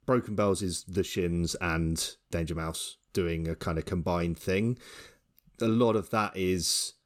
Broken Bells is The Shins and Danger Mouse doing a kind of combined thing. A lot of that is